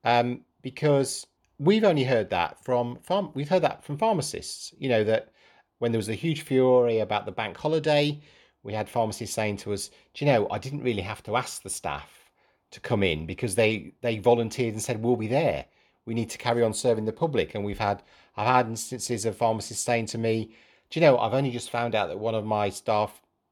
because we've only heard that from, pharma- we've heard that from pharmacists, you know, that, when there was a huge fury about the bank holiday, we had pharmacists saying to us, do you know, I didn't really have to ask the staff to come in because they, they volunteered and said, we'll be there. We need to carry on serving the public. And we've had, I've had instances of pharmacists saying to me, do you know, I've only just found out that one of my staff